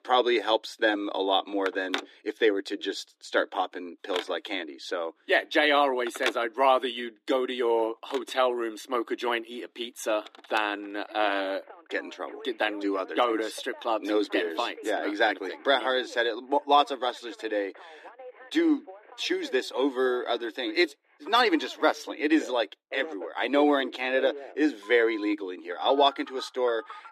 probably helps them a lot more than if they were to just start popping pills like candy. So. Yeah. JR always says, I'd rather you'd go to your hotel room, smoke a joint, eat a pizza than, uh, Get in trouble. Did then do other Go things. to strip clubs. No fights. Yeah, and exactly. Kind of Bret right? Hart has said it. Lots of wrestlers today do choose this over other things. It's not even just wrestling. It is like everywhere. I know we're in Canada. It is very legal in here. I'll walk into a store